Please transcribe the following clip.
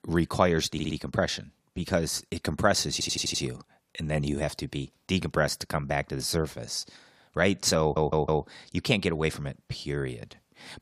requires decompression because it compresses you and then you have to be decompressed to come back to the surface. Right? So you can't get away from it, period.